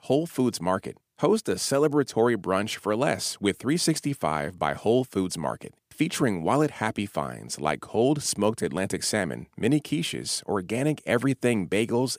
Whole Foods Market. Host a celebratory brunch for less with 365 by Whole Foods Market, featuring wallet happy finds like cold smoked Atlantic salmon, mini quiches, organic everything bagels,